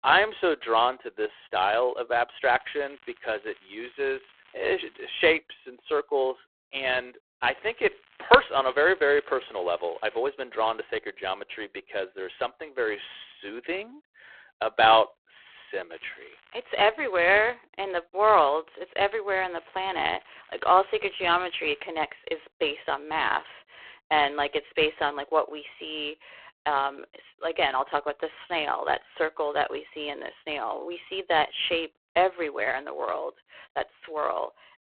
I am so drawn to this style of abstraction because it uses shapes and circles and I think it person on a very very personal level. I've always been drawn to sacred geometry because there's something very soothing about symmetry. It's everywhere in the world, it's everywhere on the planet. Like all sacred geometry connects is based on math and like it's based on like what we see um again i'll talk about the snail that circle that we see in the snail we see that shape everywhere in the world that swirl